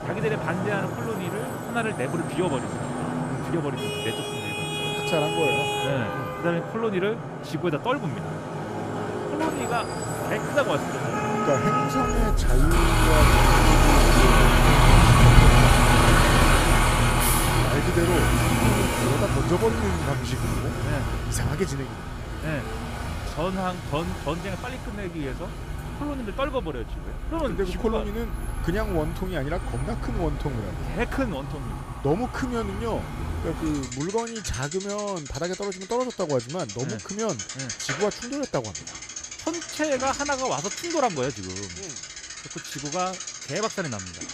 자기들의 반대하는 콜로니를 하나를 내부를 비워 버립니다. 다 음. 죽여 버리든지 내쫓든지 해 가지고 학살한 거예요. 예. 네. 음. 그다음에 그 콜로니를 지구에다 떨굽니다. 콜로니가 개크다고 말씀드렸잖아요. 그러니까 행성의 자유와 독립을 위해서 처음에 시작했던 어떤 운동이 네. 말 그대로 행성을 들여다 던져 버리는 방식으로 네. 이상하게 진행이 됩니다. 예. 네. 전황, 전, 전쟁을 빨리 끝내기 위해서 콜로니를 떨궈버려요 지구에. 그런데 그 콜로니는 그냥 원통이 아니라 겁나 큰 원통이라고요. 대큰 원통이. 너무 크면은요. 그러니까 그 물건이 작으면 바닥에 떨어지면 떨어졌다고 하지만 너무 네. 크면 네. 지구와 충돌했다고 합니다. 천체가 하나가 와서 충돌한 거예요 지금. 음. 그고 지구가 개박살이 납니다.